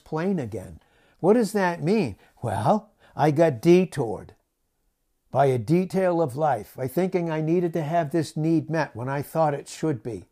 plain again. What does that mean? Well, i got detoured by a detail of life by thinking i needed to have this need met when i thought it should be